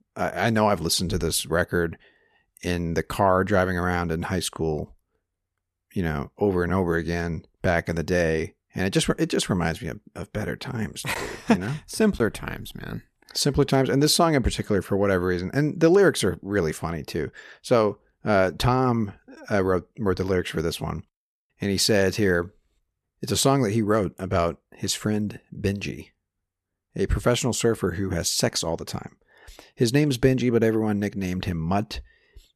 I know I've listened to this record in the car driving around in high school, you know, over and over again back in the day. And it just it just reminds me of, of better times too, you know? simpler times, man, simpler times, and this song in particular, for whatever reason, and the lyrics are really funny too. so uh, Tom uh, wrote wrote the lyrics for this one, and he says here it's a song that he wrote about his friend Benji, a professional surfer who has sex all the time. His name's Benji, but everyone nicknamed him mutt,